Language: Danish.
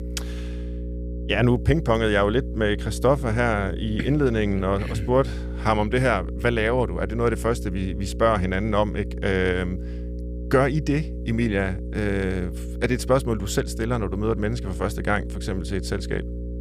Ja, nu pingpongede jeg jo lidt med Kristoffer her i indledningen og, og spurgte ham om det her. Hvad laver du? Er det noget af det første, vi, vi spørger hinanden om? Ikke? Øh, gør I det, Emilia? Øh, er det et spørgsmål, du selv stiller, når du møder et menneske for første gang, for eksempel til et selskab?